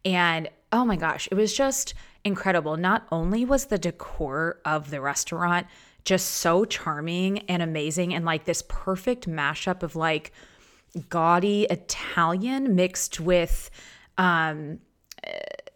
And oh my gosh, it was just incredible. Not only was the decor of the restaurant just so charming and amazing and like this perfect mashup of like gaudy Italian mixed with um